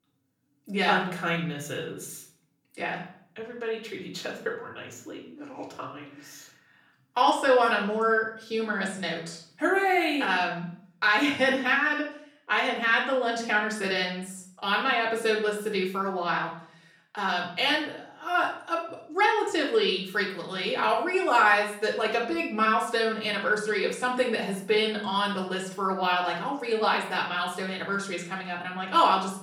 yeah. unkindnesses. Yeah everybody treat each other more nicely at all times also on a more humorous note hooray um, i had had i had, had the lunch counter sit-ins on my episode list to do for a while um, and uh, uh, relatively frequently i'll realize that like a big milestone anniversary of something that has been on the list for a while like i'll realize that milestone anniversary is coming up and i'm like oh i'll just